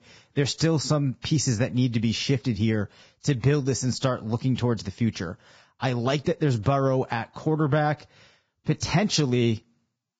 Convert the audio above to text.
there's still some pieces that need to be shifted here to build this and start looking towards the future. I like that there's Burrow at quarterback. Potentially,